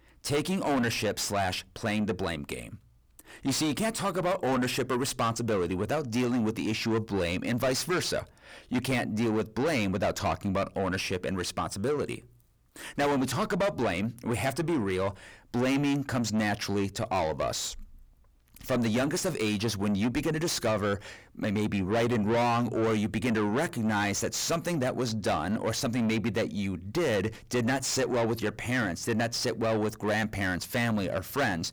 Taking ownership slash playing the blame game. You see, you can't talk about ownership or responsibility without dealing with the issue of blame and vice versa. You can't deal with blame without talking about ownership and responsibility. Now, when we talk about blame, we have to be real, blaming comes naturally to all of us. From the youngest of ages, when you begin to discover maybe right and wrong, or you begin to recognize that something that was done or something maybe that you did did not sit well with your parents, did not sit well with grandparents, family, or friends.